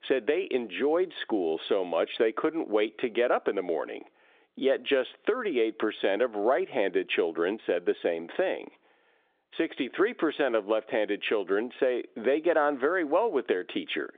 said they enjoyed school so much they couldn't wait to get up in the morning. Yet just 38% of right handed children said the same thing. 63% of left handed children say they get on very well with their teacher,